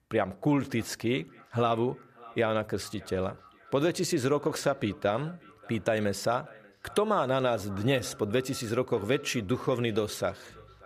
priam kulticky, hlavu Jana Krstiteľa. Po 2000 rokoch sa pýtam, pýtajme sa, kto má na nás dnes po 2000 rokoch väčší duchovný dosah?